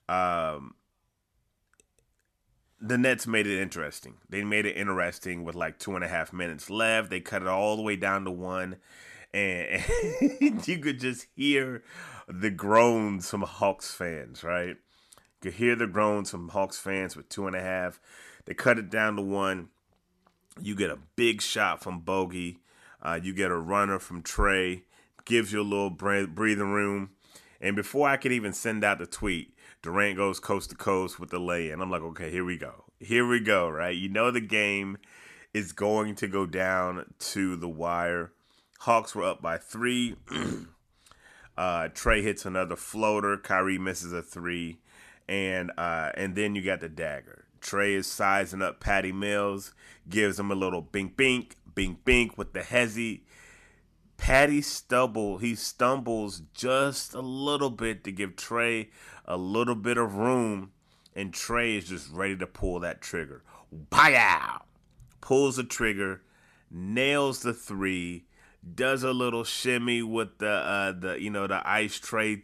um the Nets made it interesting. They made it interesting with like two and a half minutes left. They cut it all the way down to one. And, and you could just hear the groans from Hawks fans, right? You could hear the groans from Hawks fans with two and a half. They cut it down to one. You get a big shot from Bogey. Uh, you get a runner from Trey, gives you a little breathing room, and before I could even send out the tweet, Durant goes coast to coast with the lay-in. I'm like, okay, here we go, here we go, right? You know the game is going to go down to the wire. Hawks were up by three. uh, Trey hits another floater. Kyrie misses a three, and uh, and then you got the dagger. Trey is sizing up Patty Mills, gives him a little bink bink. Bing Bink with the Hezi, Patty Stubble he stumbles just a little bit to give Trey a little bit of room, and Trey is just ready to pull that trigger. out pulls the trigger, nails the three, does a little shimmy with the uh, the you know the ice tray